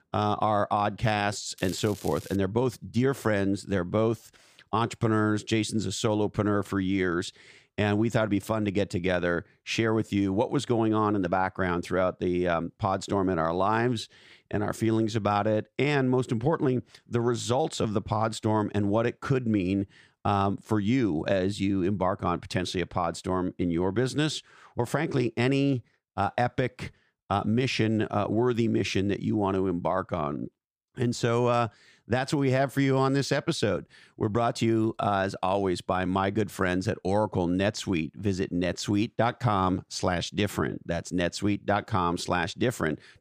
our odd casts and so forth. And they're both dear friends. They're both entrepreneurs. Jason's a solopreneur for years. And we thought it'd be fun to get together, share with you what was going on in the background throughout the um, pod storm in our lives and our feelings about it. And most importantly, the results of the pod storm and what it could mean um, for you as you embark on potentially a pod storm in your business or, frankly, any uh, epic uh, mission, uh, worthy mission that you want to embark on and so uh, that's what we have for you on this episode we're brought to you uh, as always by my good friends at oracle netsuite visit netsuite.com slash different that's netsuite.com slash different